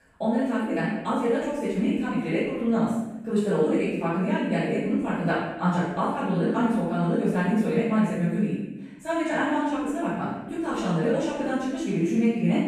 onları takip eden az ya da çok seçmene itham edilerek kurtulunamaz. Kılıçdaroğlu ve de ittifakın diğer liderleri bunun farkında. Ancak alt kadroların aynı soğukkanlılığı gösterdiğini söylemek maalesef mümkün değil. Sadece Erdoğan'ın şapkasına bakmak, tüm tavşanları o şapkadan çıkmış gibi düşünmek yerine